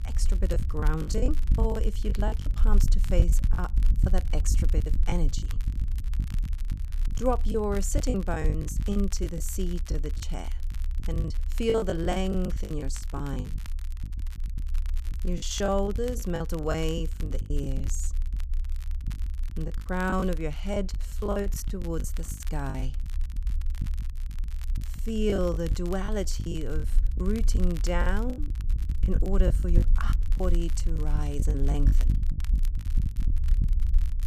extra bit of grounding or if you'd like your palms to face up for that extra bit of energy drop your sitting bones into the seat of the chair and feel the length in your spine your shoulders melt away from the ears and the crown of your head floats towards the sky feel the duality of rooting down in order for your up body to rise and lengthen